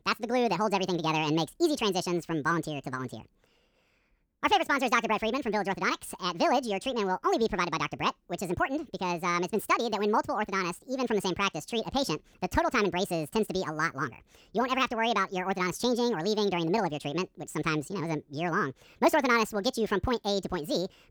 that's the glue that holds everything together and makes easy transitions from volunteer to volunteer our favorite sponsor is dr brett friedman from village orthodontics at village your treatment will only be provided by dr brett which is important because um, it's been studied that when multiple orthodontists even from the same practice treat a patient the total time in braces tends to be a lot longer you won't ever have to worry about your orthodontist changing or leaving during the middle of your treatment which sometimes you know is a year long most orthodontists will get you from point a to point z